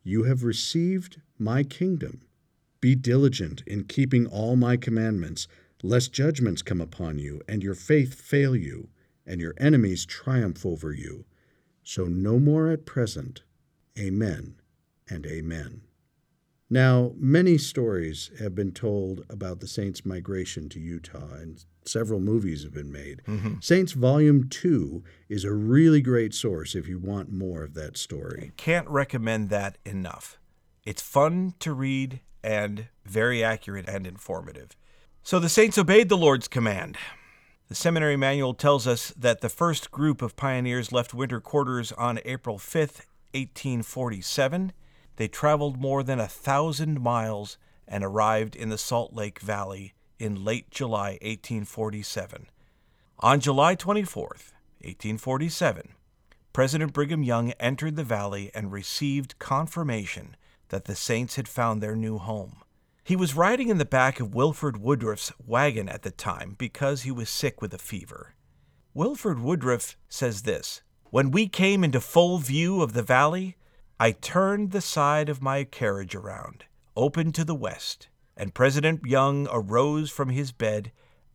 You have received my kingdom. Be diligent in keeping all my commandments, lest judgments come upon you, and your faith fail you, and your enemies triumph over you. So no more at present. Amen and amen. Now, many stories have been told about the saints' migration to Utah, and several movies have been made. Mm-hmm. Saints Volume 2 is a really great source if you want more of that story. I can't recommend that enough. It's fun to read and very accurate and informative. So, the saints obeyed the Lord's command. The seminary manual tells us that the first group of pioneers left winter quarters on April 5th, 1847. They traveled more than a thousand miles and arrived in the Salt Lake Valley in late July, eighteen forty seven. On July twenty fourth, eighteen forty seven, President Brigham Young entered the Valley and received confirmation that the Saints had found their new home. He was riding in the back of Wilford Woodruff's wagon at the time because he was sick with a fever. Wilford Woodruff says this: When we came into full view of the Valley, I turned the side of my carriage around, open to the west, and President Young arose from his bed